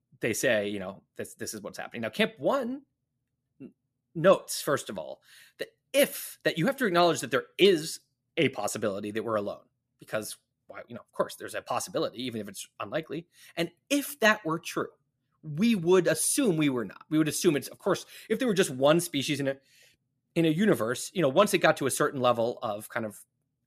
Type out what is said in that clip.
they say, you know, this this is what's happening. Now, camp one notes, first of all, that if that you have to acknowledge that there is a possibility that we're alone, because well, you know, of course, there's a possibility, even if it's unlikely. And if that were true, we would assume we were not. We would assume it's, of course, if there were just one species in a in a universe, you know, once it got to a certain level of kind of